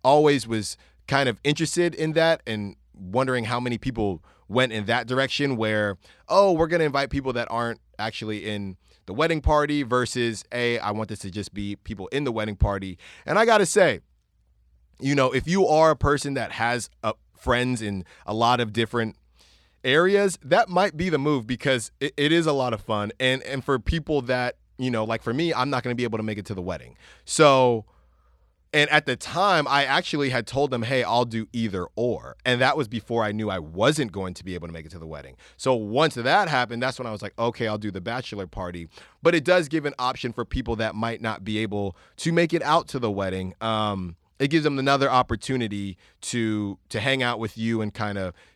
always was kind of interested in that and wondering how many people went in that direction. Where oh, we're gonna invite people that aren't actually in the wedding party versus a I want this to just be people in the wedding party. And I gotta say. You know, if you are a person that has a, friends in a lot of different areas, that might be the move because it, it is a lot of fun and and for people that, you know, like for me, I'm not going to be able to make it to the wedding. So and at the time I actually had told them, "Hey, I'll do either or." And that was before I knew I wasn't going to be able to make it to the wedding. So once that happened, that's when I was like, "Okay, I'll do the bachelor party." But it does give an option for people that might not be able to make it out to the wedding. Um it gives them another opportunity to to hang out with you and kind of